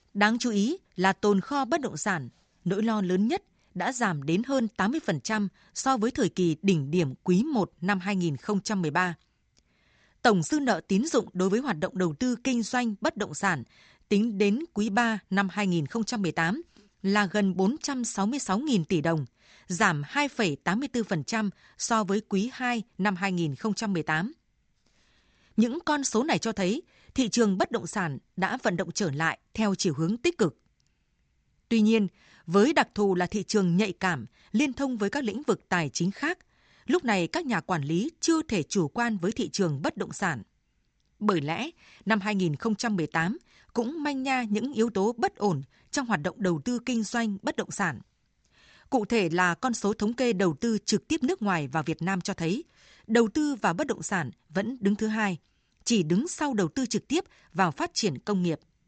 Đáng chú ý là tồn kho bất động sản, nỗi lo lớn nhất đã giảm đến hơn 80% so với thời kỳ đỉnh điểm quý 1 năm 2013. Tổng dư nợ tín dụng đối với hoạt động đầu tư kinh doanh bất động sản tính đến quý 3 năm 2018 là gần 466.000 tỷ đồng, giảm 2,84% so với quý 2 năm 2018. Những con số này cho thấy thị trường bất động sản đã vận động trở lại theo chiều hướng tích cực. Tuy nhiên, với đặc thù là thị trường nhạy cảm liên thông với các lĩnh vực tài chính khác, Lúc này các nhà quản lý chưa thể chủ quan với thị trường bất động sản. Bởi lẽ, năm 2018 cũng manh nha những yếu tố bất ổn trong hoạt động đầu tư kinh doanh bất động sản. Cụ thể là con số thống kê đầu tư trực tiếp nước ngoài vào Việt Nam cho thấy, đầu tư vào bất động sản vẫn đứng thứ hai, chỉ đứng sau đầu tư trực tiếp vào phát triển công nghiệp.